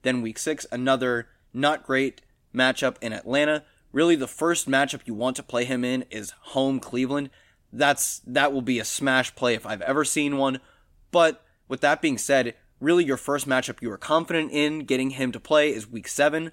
then week six, another not great matchup in Atlanta. Really, the first matchup you want to play him in is home Cleveland. That's that will be a smash play if I've ever seen one. But with that being said, really your first matchup you are confident in getting him to play is week seven.